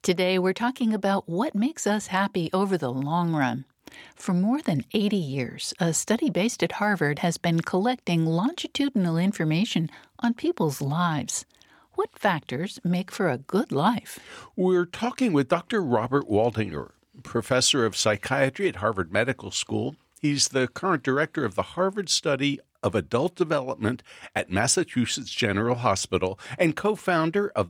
Today we're talking about what makes us happy over the long run. For more than 80 years, a study based at Harvard has been collecting longitudinal information on people's lives. What factors make for a good life? We're talking with Dr. Robert Waldinger, professor of psychiatry at Harvard Medical School. He's the current director of the Harvard Study of Adult Development at Massachusetts General Hospital and co founder of